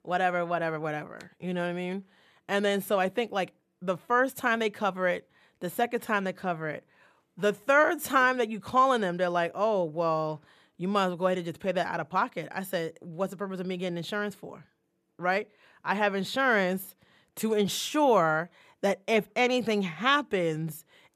whatever, whatever, whatever. You know what I mean? And then so I think like the first time they cover it, the second time they cover it, the third time that you call them, they're like, oh well, you might as well go ahead and just pay that out of pocket. I said, what's the purpose of me getting insurance for? Right? I have insurance to ensure that if anything happens